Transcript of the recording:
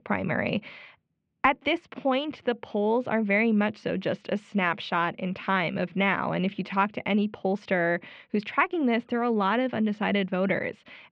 primary at this point, the polls are very much so just a snapshot in time of now. And if you talk to any pollster who's tracking this, there are a lot of undecided voters.